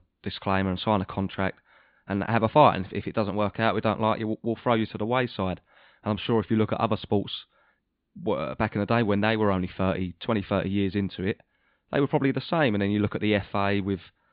disclaimer and sign a contract and have a fight and if it doesn't work out we don't like you we'll throw you to the wayside and i'm sure if you look at other sports back in the day when they were only 30 20 30 years into it they were probably the same and then you look at the fa with,